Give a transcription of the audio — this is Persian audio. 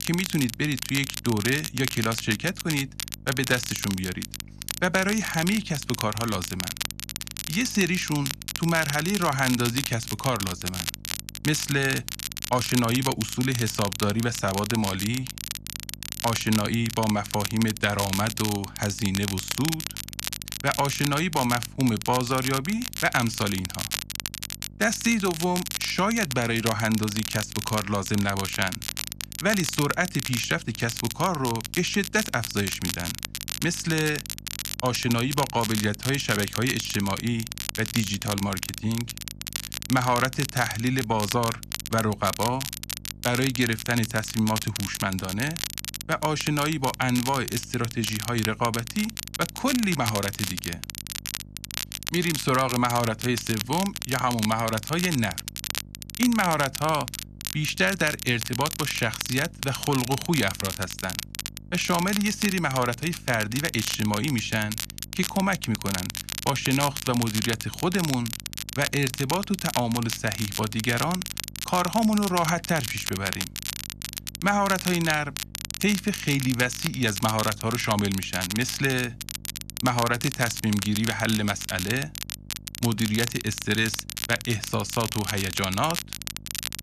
که میتونید برید توی یک دوره یا کلاس شرکت کنید و به دستشون بیارید و برای همه کسب و کارها لازمن. یه سریشون تو مرحله راهندازی کسب و کار لازمن. مثل آشنایی با اصول حسابداری و سواد مالی آشنایی با مفاهیم درآمد و هزینه و سود و آشنایی با مفهوم بازاریابی و امثال اینها. دستی دوم شاید برای راه کسب و کار لازم نباشند ولی سرعت پیشرفت کسب و کار رو به شدت افزایش میدن مثل آشنایی با قابلیت های شبکه های اجتماعی و دیجیتال مارکتینگ مهارت تحلیل بازار و رقبا برای گرفتن تصمیمات هوشمندانه و آشنایی با انواع استراتژی های رقابتی و کلی مهارت دیگه. میریم سراغ مهارت های سوم یا همون مهارت های نرم. این مهارت ها بیشتر در ارتباط با شخصیت و خلق و خوی افراد هستند و شامل یه سری مهارت های فردی و اجتماعی میشن که کمک میکنن با شناخت و مدیریت خودمون و ارتباط و تعامل صحیح با دیگران کارهامون رو راحت تر پیش ببریم. مهارت نرم تیف خیلی وسیعی از مهارت ها رو شامل میشن مثل مهارت تصمیمگیری گیری و حل مسئله، مدیریت استرس و احساسات و هیجانات،